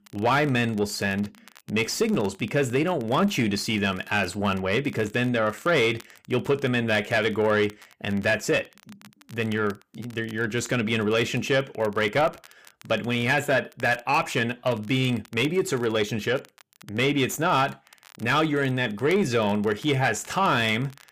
why men will send mixed signals because they don't want you to see them as one way. Because then they're afraid you'll put them in that category, and that's it. Then you're you're just going to be in a relationship or break up. But when he has that that option of being, maybe it's a relationship, maybe it's not. Now you're in that gray zone where he has time